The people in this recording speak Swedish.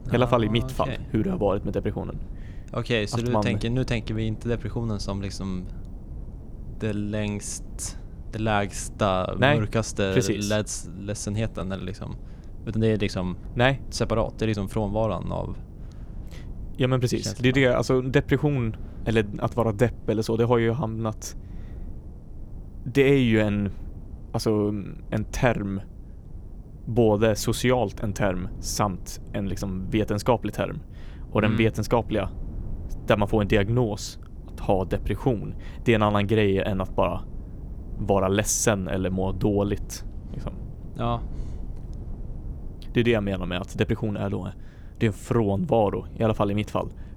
ah, I alla fall i mitt okay. fall, hur det har varit med depressionen Okej, okay, så man... du tänker, nu tänker vi inte depressionen som liksom Det längst... det lägsta, nej, mörkaste leds, ledsenheten eller liksom Utan det är liksom nej. separat, det är liksom frånvaran av Ja men precis, det är det, alltså depression eller att vara depp eller så, det har ju hamnat, det är ju en, alltså en term, både socialt en term, samt en liksom vetenskaplig term. Och mm. den vetenskapliga, där man får en diagnos att ha depression, det är en annan grej än att bara vara ledsen eller må dåligt. Liksom. Ja. Det är det jag menar med att depression är då, det är en frånvaro, i alla fall i mitt fall,